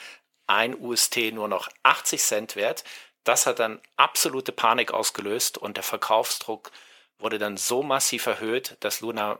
ein UST nur noch 80 Cent wert. Das hat dann absolute Panik ausgelöst und der Verkaufsdruck wurde dann so massiv erhöht, dass Luna